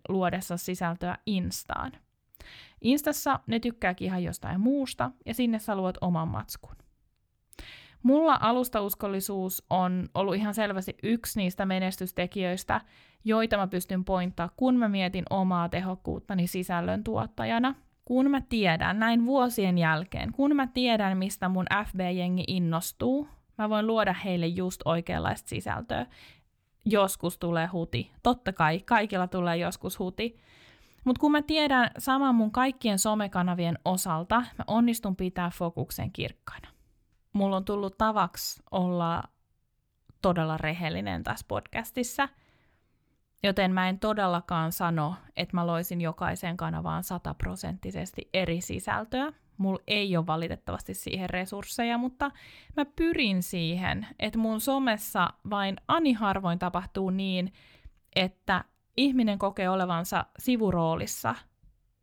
luodessa sisältöä Instaan. Instassa ne tykkääkin ihan jostain muusta ja sinne sä luot oman matskun. Mulla alustauskollisuus on ollut ihan selvästi yksi niistä menestystekijöistä, joita mä pystyn pointtaa, kun mä mietin omaa tehokkuuttani sisällön tuottajana. Kun mä tiedän näin vuosien jälkeen, kun mä tiedän, mistä mun FB-jengi innostuu, mä voin luoda heille just oikeanlaista sisältöä joskus tulee huti. Totta kai, kaikilla tulee joskus huti. Mutta kun mä tiedän saman mun kaikkien somekanavien osalta, mä onnistun pitää fokuksen kirkkaana. Mulla on tullut tavaksi olla todella rehellinen tässä podcastissa, joten mä en todellakaan sano, että mä loisin jokaiseen kanavaan sataprosenttisesti eri sisältöä mulla ei ole valitettavasti siihen resursseja, mutta mä pyrin siihen, että mun somessa vain ani harvoin tapahtuu niin, että ihminen kokee olevansa sivuroolissa